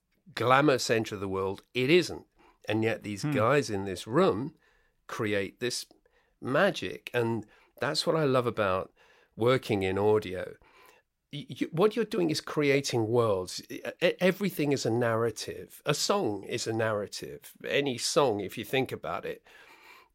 glamour center of the world. It isn't. And yet, these hmm. guys in this room create this magic. And that's what I love about working in audio. You, what you're doing is creating worlds. Everything is a narrative. A song is a narrative. Any song, if you think about it.